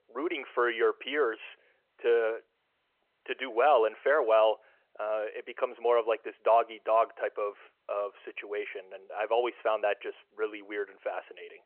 rooting for your peers to to do well and farewell uh, it becomes more of like this doggy dog type of, of situation and i've always found that just really weird and fascinating